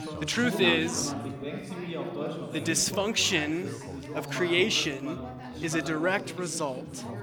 The truth is, the dysfunction of creation is a direct result